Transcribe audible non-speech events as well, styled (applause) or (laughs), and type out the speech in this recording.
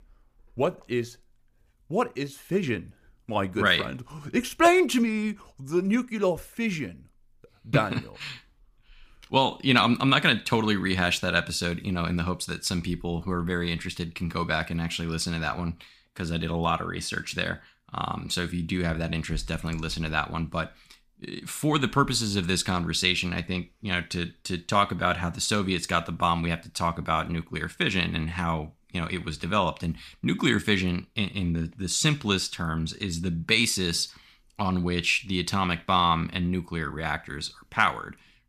what is what is fission, my good right. friend. Explain to me the nuclear fission, Daniel. (laughs) well, you know, I'm, I'm not going to totally rehash that episode, you know, in the hopes that some people who are very interested can go back and actually listen to that one because I did a lot of research there. Um, so if you do have that interest definitely listen to that one but for the purposes of this conversation i think you know to, to talk about how the soviets got the bomb we have to talk about nuclear fission and how you know it was developed and nuclear fission in, in the, the simplest terms is the basis on which the atomic bomb and nuclear reactors are powered